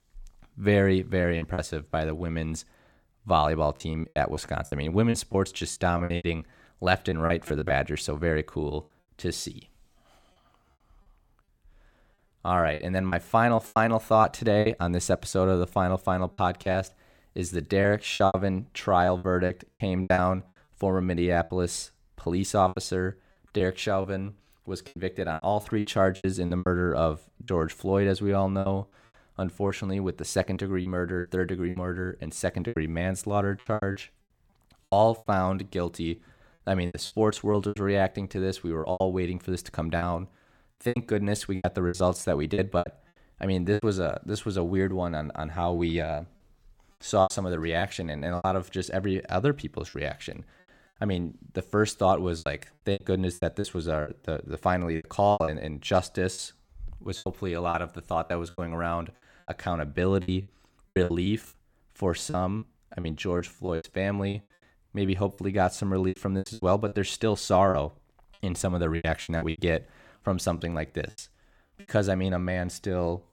Very, very impressive by the women's volleyball team at Wisconsin. I mean, women's sports just dominating left and right for the Badgers. So, very cool to see. All right. And then, my final, final thought today on this episode of the Final Final podcast is the Derek Chauvin trial verdict came down. Former Minneapolis police officer, Derek Chauvin, was convicted on all three charges in the murder of George Floyd, as we all know. Unfortunately, with the second degree murder, third degree murder, and second degree manslaughter charge, all found guilty. I mean the sports world was reacting to this. We were all waiting for this to come down. Thank goodness we got the results that we did, but I mean this was a this was a weird one on, on how we uh, saw some of the reaction and, and a lot of just every other people's reaction. I mean, the first thought was like, thank goodness that this was our the, the, finally the call and, and justice was hopefully a lot of the thought that was going around accountability relief for some i mean george floyd's family maybe hopefully got some relief from this as well but there's still sorrow in some of the reaction that we get from something like this because i mean a man still